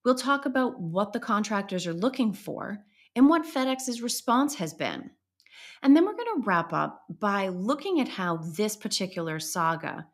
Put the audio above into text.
We'll talk about what the contractors are looking for. And what FedEx's response has been. And then we're going to wrap up by looking at how this particular saga